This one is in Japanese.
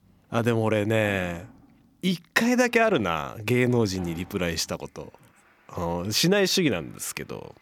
あでも俺ね一回だけあるな芸能人にリプライしたことしない主義なんですけど